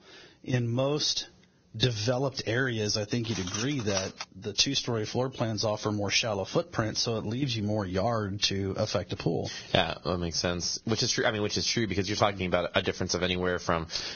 in most developed areas i think you'd agree that the two-story floor plans offer more shallow footprint so it leaves you more yard to affect a pool yeah well, that makes sense which is true i mean which is true because you're talking about a difference of anywhere from